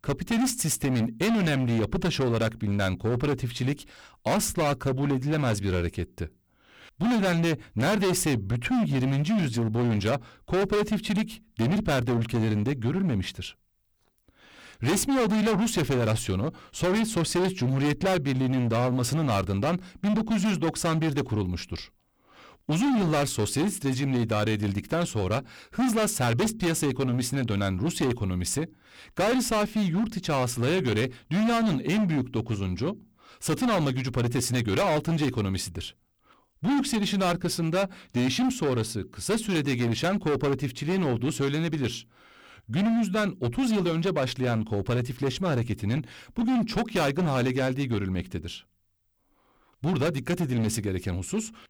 kapitalist sistemin en önemli yapı taşı olarak bilinen kooperatifçilik asla kabul edilemez bir hareketti. Bu nedenle neredeyse bütün 20. yüzyıl boyunca kooperatifçilik demir perde ülkelerinde görülmemiştir. Resmi adıyla Rusya Federasyonu, Sovyet Sosyalist Cumhuriyetler Birliği'nin dağılmasının ardından 1991'de kurulmuştur. Uzun yıllar sosyalist rejimle idare edildikten sonra hızla serbest piyasa ekonomisine dönen Rusya ekonomisi, gayri safi yurt içi hasılaya göre dünyanın en büyük dokuzuncu, satın alma gücü paritesine göre altıncı ekonomisidir. Bu yükselişin arkasında değişim sonrası kısa sürede gelişen kooperatifçiliğin olduğu söylenebilir günümüzden 30 yıl önce başlayan kooperatifleşme hareketinin bugün çok yaygın hale geldiği görülmektedir. Burada dikkat edilmesi gereken husus,